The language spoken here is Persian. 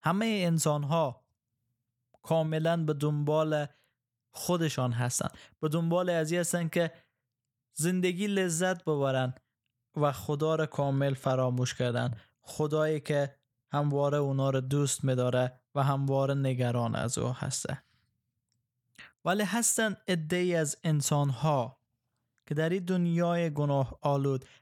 همه انسان ها کاملا به دنبال خودشان هستند به دنبال از هستند که زندگی لذت ببرند و خدا را کامل فراموش کردند خدایی که همواره اونا را دوست می‌داره و همواره نگران از او هستند ولی هستن اده از انسان ها که در این دنیای گناه آلود